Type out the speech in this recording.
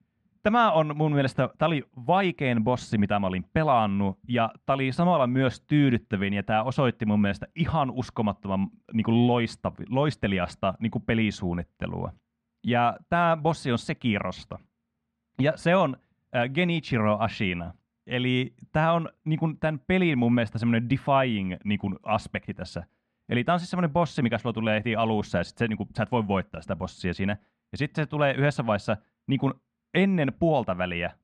Tämä on mun mielestä, tämä oli vaikein bossi, mitä mä olin pelannut, ja tämä oli samalla myös tyydyttävin ja tämä osoitti mun mielestä ihan uskomattoman niin kuin loistavi, loistelijasta niin kuin pelisuunnittelua. Ja tämä bossi on Sekirosta, ja se on... Genichiro Ashina. Eli tämä on niinku, tämän pelin mun mielestä semmoinen defying niinku, aspekti tässä. Eli tämä on siis semmoinen bossi, mikä sulla tulee heti alussa ja sitten niinku, sä et voi voittaa sitä bossia siinä. Ja sitten se tulee yhdessä vaiheessa niinku, ennen puolta väliä